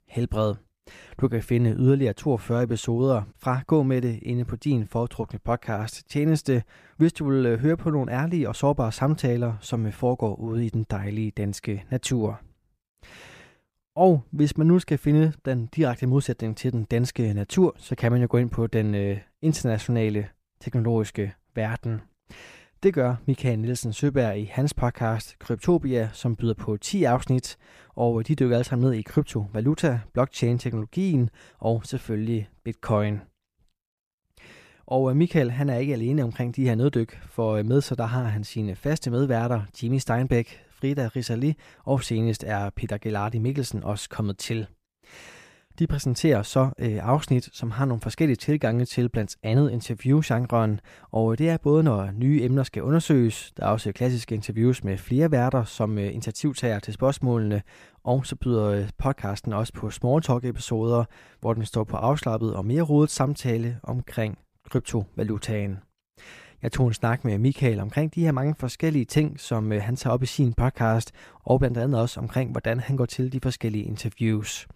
helbred. Du kan finde yderligere 42 episoder fra Gå med det inde på din foretrukne podcast Tjeneste, hvis du vil høre på nogle ærlige og sårbare samtaler, som foregår ude i den dejlige danske natur. Og hvis man nu skal finde den direkte modsætning til den danske natur, så kan man jo gå ind på den internationale teknologiske verden. Det gør Michael Nielsen Søberg i hans podcast Kryptobia, som byder på 10 afsnit, og de dykker alle altså sammen ned i kryptovaluta, blockchain-teknologien og selvfølgelig bitcoin. Og Michael han er ikke alene omkring de her nøddyk, for med så der har han sine faste medværter, Jimmy Steinbeck, Frida Risali og senest er Peter i Mikkelsen også kommet til. De præsenterer så afsnit, som har nogle forskellige tilgange til blandt andet interview og det er både når nye emner skal undersøges, der er også klassiske interviews med flere værter, som initiativtager til spørgsmålene, og så byder podcasten også på små episoder hvor den står på afslappet og mere rodet samtale omkring kryptovalutaen. Jeg tog en snak med Michael omkring de her mange forskellige ting, som han tager op i sin podcast, og blandt andet også omkring, hvordan han går til de forskellige interviews.